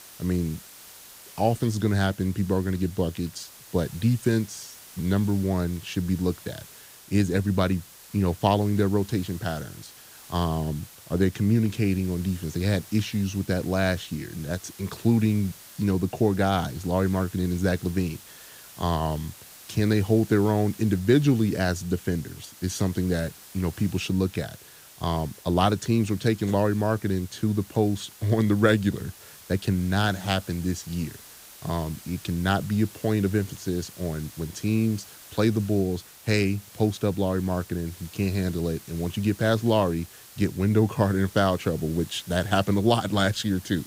I mean, offense is going to happen. People are going to get buckets. But defense, number one, should be looked at. Is everybody, you know, following their rotation patterns? Um, are they communicating on defense? They had issues with that last year, and that's including, you know, the core guys, Laurie Markkinen and Zach Levine, um, can they hold their own individually as defenders? is something that you know people should look at. Um, a lot of teams are taking Laurie marketing to the post on the regular that cannot happen this year. Um, it cannot be a point of emphasis on when teams play the bulls, hey, post up Laurie marketing, he can't handle it, and once you get past Laurie, get window card in foul trouble, which that happened a lot last year too.